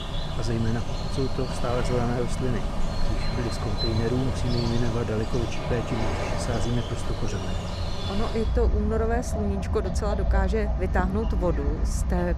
A zejména pokud jsou to stále zelené rostliny. Když byly z kontejnerů, musíme jim věnovat daleko větší péči, než když je sázíme prostokořené. Ono i to únorové sluníčko docela dokáže vytáhnout vodu z té